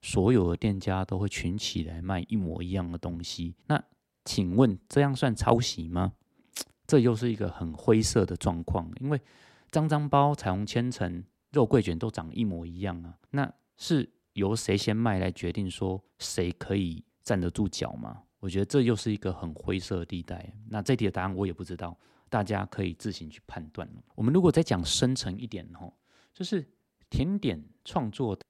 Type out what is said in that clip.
所有的店家都会群起来卖一模一样的东西。那请问这样算抄袭吗？这又是一个很灰色的状况，因为脏脏包、彩虹千层、肉桂卷都长一模一样啊。那是由谁先卖来决定说谁可以站得住脚吗？我觉得这又是一个很灰色的地带。那这题的答案我也不知道，大家可以自行去判断我们如果再讲深层一点哦，就是。甜点创作